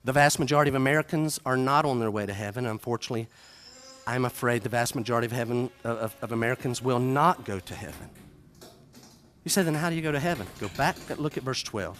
The vast majority of Americans are not on their way to heaven. Unfortunately, I'm afraid the vast majority of, heaven, of, of Americans will not go to heaven. You say, then how do you go to heaven? Go back, look at verse